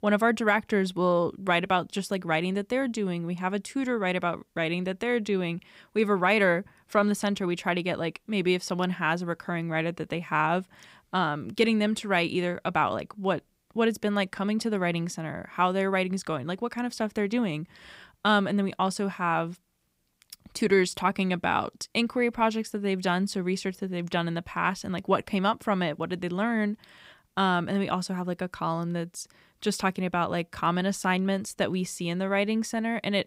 one of our directors will write about just like writing that they're doing we have a tutor write about writing that they're doing we have a writer from the center we try to get like maybe if someone has a recurring writer that they have um getting them to write either about like what what it's been like coming to the writing center, how their writing is going, like what kind of stuff they're doing. Um, and then we also have tutors talking about inquiry projects that they've done, so research that they've done in the past, and like what came up from it, what did they learn. Um, and then we also have like a column that's just talking about like common assignments that we see in the writing center and it